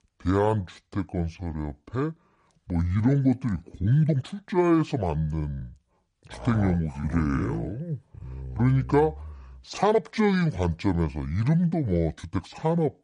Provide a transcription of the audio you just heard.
대한주택건설협회 뭐 이런 것들이 공동 출자해서 만든 주택연구기관이요 아, 그러니까 산업적인 관점에서 이름도 뭐 주택 산업